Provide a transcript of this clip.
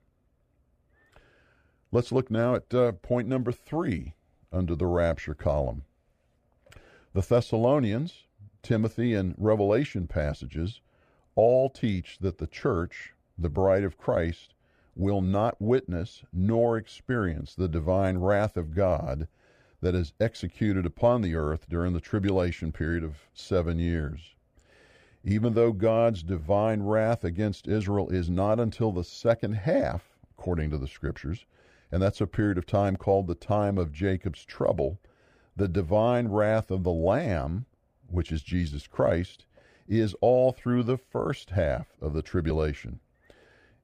Let's look now at uh, point number three under the rapture column. The Thessalonians, Timothy, and Revelation passages all teach that the church, the bride of Christ, Will not witness nor experience the divine wrath of God that is executed upon the earth during the tribulation period of seven years. Even though God's divine wrath against Israel is not until the second half, according to the scriptures, and that's a period of time called the time of Jacob's trouble, the divine wrath of the Lamb, which is Jesus Christ, is all through the first half of the tribulation.